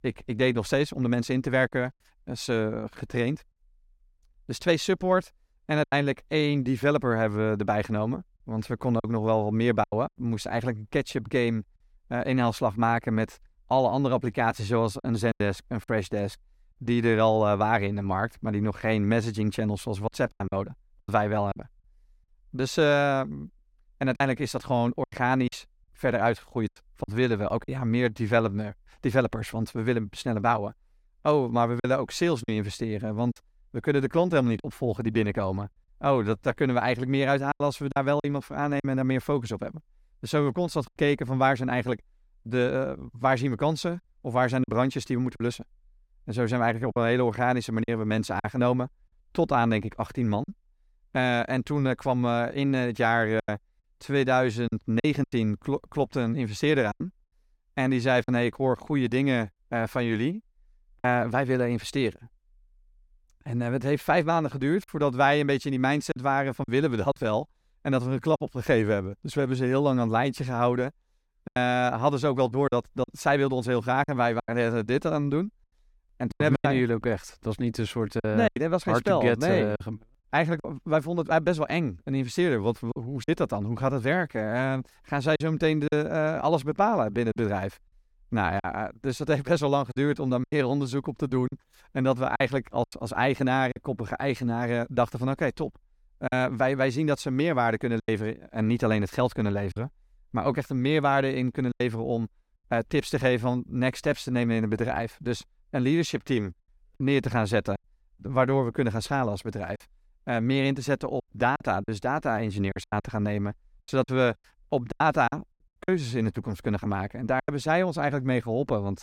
ik, ik deed nog steeds om de mensen in te werken, ze uh, getraind. Dus twee support en uiteindelijk één developer hebben we erbij genomen. Want we konden ook nog wel wat meer bouwen. We moesten eigenlijk een catch-up-game uh, in maken met alle andere applicaties zoals een Zendesk, een Freshdesk, die er al uh, waren in de markt, maar die nog geen messaging channels zoals WhatsApp aanboden, wat wij wel hebben. Dus uh, en uiteindelijk is dat gewoon organisch verder uitgegroeid. Wat willen we? Oké, okay, ja, meer developer, developers, want we willen sneller bouwen. Oh, maar we willen ook sales nu investeren, want we kunnen de klanten helemaal niet opvolgen die binnenkomen. Oh, dat, daar kunnen we eigenlijk meer uit halen als we daar wel iemand voor aannemen en daar meer focus op hebben. Dus zo hebben we constant gekeken van waar zijn eigenlijk de, uh, waar zien we kansen of waar zijn de brandjes die we moeten blussen. En zo zijn we eigenlijk op een hele organische manier mensen aangenomen, tot aan denk ik 18 man. Uh, en toen uh, kwam uh, in het jaar uh, 2019 kl- klopte een investeerder aan en die zei van hey, ik hoor goede dingen uh, van jullie, uh, wij willen investeren. En het heeft vijf maanden geduurd voordat wij een beetje in die mindset waren van willen we dat wel? En dat we een klap op gegeven hebben. Dus we hebben ze heel lang aan het lijntje gehouden. Uh, hadden ze ook wel door dat, dat zij wilde ons heel graag en wij waren dit aan het doen. En toen dat meinen zij... jullie ook echt? Dat was niet een soort. Uh, nee, dat was geen spel. Get, nee. uh, ge... Eigenlijk, wij vonden het uh, best wel eng. Een investeerder. Wat, hoe zit dat dan? Hoe gaat het werken? Uh, gaan zij zo meteen de, uh, alles bepalen binnen het bedrijf? Nou ja, dus dat heeft best wel lang geduurd om daar meer onderzoek op te doen. En dat we eigenlijk als, als eigenaren, koppige eigenaren, dachten van oké, okay, top. Uh, wij, wij zien dat ze meerwaarde kunnen leveren. En niet alleen het geld kunnen leveren. Maar ook echt een meerwaarde in kunnen leveren om uh, tips te geven om next steps te nemen in het bedrijf. Dus een leadership team neer te gaan zetten. Waardoor we kunnen gaan schalen als bedrijf. Uh, meer in te zetten op data, dus data-engineers aan te gaan nemen. Zodat we op data. ...keuzes in de toekomst kunnen gaan maken. En daar hebben zij ons eigenlijk mee geholpen. Want